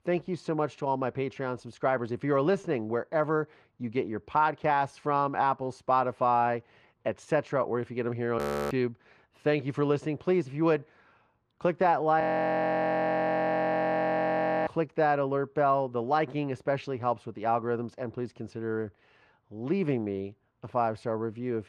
Thank you so much to all my Patreon subscribers. If you are listening wherever you get your podcasts from Apple, Spotify, etc, or if you get them here on YouTube, thank you for listening. Please, if you would click that like, click that alert bell. The liking especially helps with the algorithms, and please consider leaving me a five-star review if